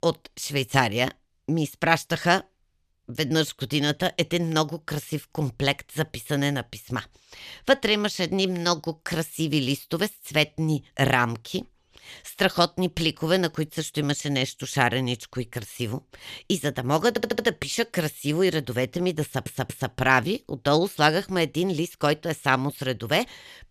от Швейцария, ми изпращаха. Веднъж годината е един много красив комплект за писане на писма. Вътре имаш едни много красиви листове с цветни рамки, страхотни пликове, на които също имаше нещо шареничко и красиво. И за да мога да пиша красиво и редовете ми да са прави, отдолу слагахме един лист, който е само с редове,